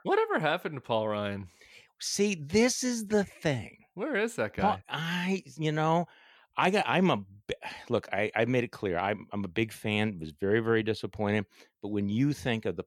Whatever happened to Paul Ryan? See, this is the thing. Where is that guy? Well, I, you know, I got. I'm a. Look, I, I made it clear. I'm, I'm a big fan. It was very, very disappointed. But when you think of the